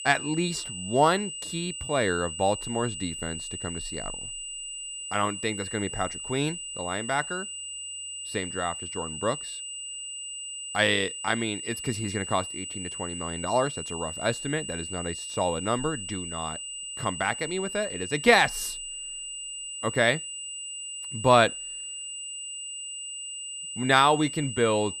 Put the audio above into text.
at least one key player of Baltimore's defense to come to Seattle. I don't think that's going to be Patrick Queen, the linebacker. Same draft as Jordan Brooks. I I mean, it's cuz he's going to cost 18 to 20 million dollars. That's a rough estimate. That is not a solid number. Do not come back at me with it. It is a guess. Okay? But now we can build